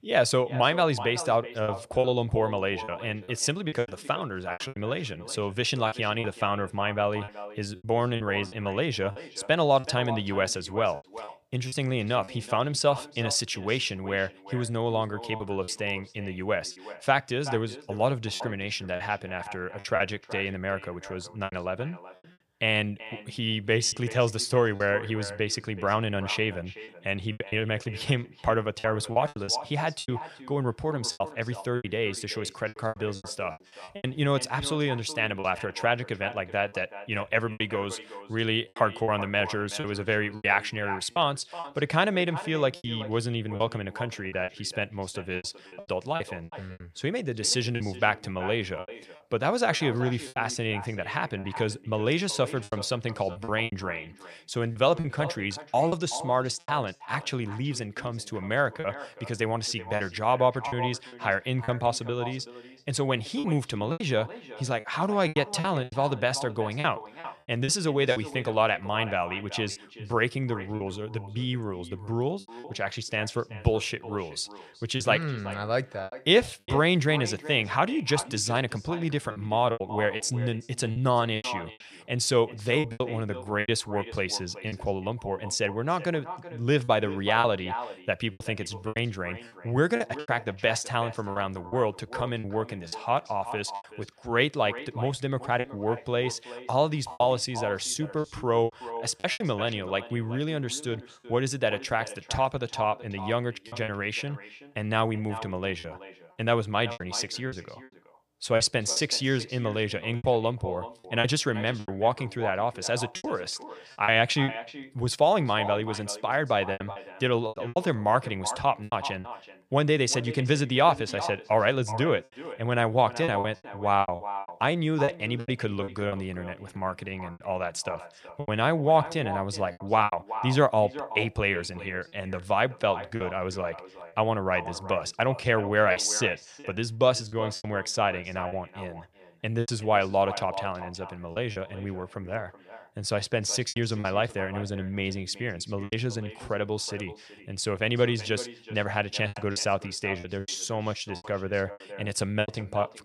yeah so mine valley is based out of kuala lumpur malaysia and it's simply because the founder is actually malaysian so Vishen lakiani the founder of mine valley is born and raised in malaysia spent a lot of time in the us as well interestingly enough he found himself in a situation where he was no longer capable of staying in the us fact is there was a lot of discrimination that happened after a tragic day in america which was 9-11 and he basically tells the story where he was basically brown and unshaven, and he automatically became part of a terrorist watch list. He had to go and report himself every thirty days to show his credit card bills and stuff. And you know it's absolutely understandable after a tragic event like that that you know everybody goes really hardcore on the measures, so it was a very reactionary response, but it kind of made him feel like he wasn't even welcome in a country that he spent most of his adult life in. Mm. So he made the decision to move back to Malaysia. But that was actually a really fascinating thing that happened because Malaysia suffered from something called brain drain. So, in developing countries, all of the smartest talent actually leaves and comes to America because they want to seek better job opportunities, higher income possibilities. And so, when he moved to Malaysia, he's like, How do I get talent if all the best are going out? and this is a way that we think a lot at Mind Valley, which is breaking the rules or the b rules the rules which actually stands for bullshit rules which is like mm, i like that if brain drain is a thing how do you just design a completely different model where it's, n- it's a non-issue and so they built one of the greatest workplaces in kuala lumpur and said we're not going to live by the reality that people think it's brain drain we're going to attract the best talent from around the world to come and work in this hot office with great like the most democratic workplace all of these policies that are super pro, especially millennial. Like we really understood what is it that attracts the top of the top in the younger generation. And now we move to Malaysia, and that was my journey six years ago. So I spent six years in Malaysia in Kuala Lumpur, and I just remember walking through that office as a tourist. I actually was following Mindvalley. Was inspired by them. Did a lot, a lot of their marketing was top notch. And one day they said, "You can visit the office." I said, "All right, let's do it." And when I walked in, I went, "Wow." I knew that anybody could look good on the internet with marketing and all that stuff. But when I walked in and I was like, wow, these are all A players in here and the vibe felt good. I was like, I want to ride this bus. I don't care where I sit, but this bus is going somewhere exciting and I want in. And this is why a lot of top talent ends up in Malaysia and we were from there. And so I spent 6 years of my life there and it was an amazing experience. Malaysia's an incredible city. And so if anybody's just never had a chance to go to Southeast Asia, there's so much to discover there and it's a melting pot of